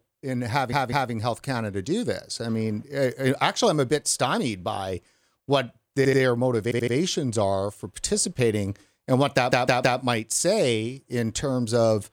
in having Health Canada do this. I mean, I, I actually, I'm a bit stunned by what their motivations are for participating and what that might say in terms of